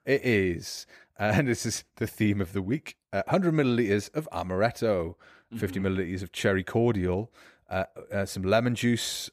It is, and this is the theme of the week: 100 milliliters of amaretto, mm-hmm. 50 milliliters of cherry cordial. Uh, uh, some lemon